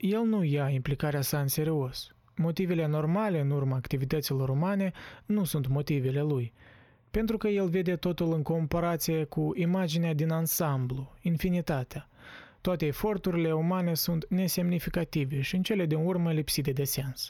el nu ia implicarea sa în serios. Motivele normale în urma activităților umane nu sunt motivele lui, pentru că el vede totul în comparație cu imaginea din ansamblu, infinitatea. Toate eforturile umane sunt nesemnificative și în cele din urmă lipsite de sens.